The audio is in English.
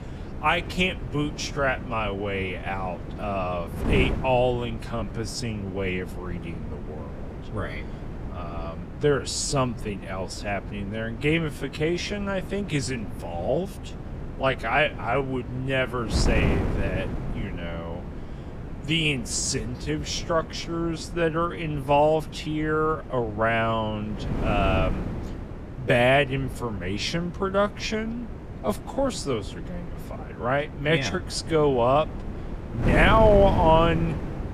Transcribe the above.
i can't bootstrap my way out of a all encompassing way of reading the world right um there is something else happening there and gamification i think is involved like i i would never say that you know the incentive structures that are involved here around um Bad information production, of course, those are gamified, right? Metrics yeah. go up. Now on